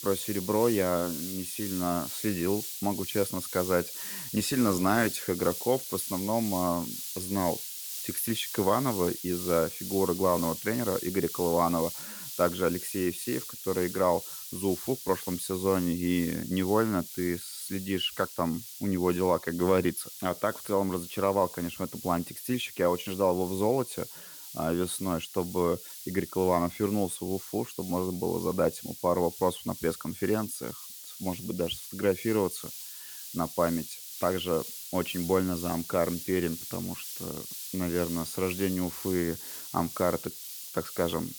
серебро, я не сильно следил, могу честно сказать. Не сильно знаю этих игроков. В основном а, знал текстильщик Иванова из-за фигуры главного тренера Игоря Колыванова. Также Алексей Евсеев, который играл за Уфу в прошлом сезоне. И невольно ты следишь, как там у него дела, как говорится. А так, в целом, разочаровал, конечно, в этом плане текстильщик. Я очень ждал его в золоте весной, чтобы Игорь Колыванов вернулся в Уфу, чтобы можно было задать ему пару вопросов на пресс-конференциях, может быть, даже сфотографироваться на память. Также очень больно за Амкар Перем, потому что, наверное, с рождения Уфы Амкар это, так скажем,